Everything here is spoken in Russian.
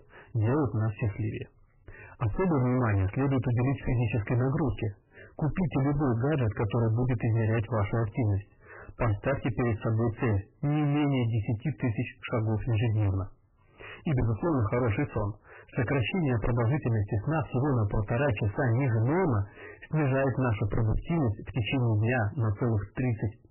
делает нас счастливее. Особое внимание следует уделить физической нагрузке. Купите любой гаджет, который будет измерять вашу активность. Поставьте перед собой цель – не менее 10 тысяч шагов ежедневно. И, безусловно, хороший сон. Сокращение продолжительности сна всего на полтора часа ниже нормы снижает нашу продуктивность в течение дня на целых